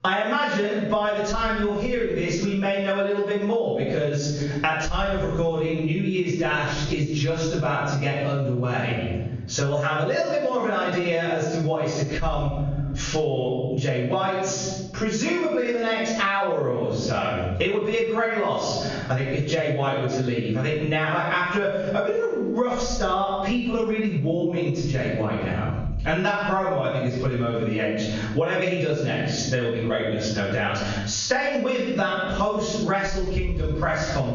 i imagine by the time you're hearing this we may know a little bit more because at time of recording new year's dash is just about to get underway so we'll have a little bit more of an idea as to what is to come for jay white presumably in the next hour or so it would be a great loss I think if Jay White were to leave, I think now, like after a bit of a rough start, people are really warming to Jay White now. And that promo, I think, has put him over the edge. Whatever he does next, there will be greatness, no doubt. Staying with that post Wrestle Kingdom press